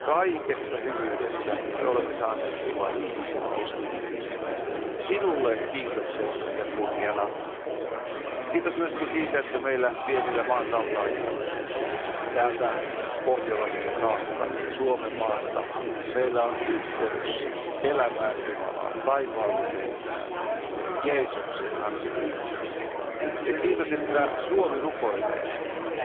kaikesta hyvyydestä me olemme saaneet tulla ihmisinä osalliseksi. Sinulle kiitoksen ja kunnian annamme. Kiitos myöskin siitä, että meillä pienillä ja täältä Pohjolasta saakka Suomen maasta meillä on yhteys elävään Jumalaan, taivaalliseen isäämme Jeesuksen ansion tähden. Ja kiitos, että Suomi rukoilee.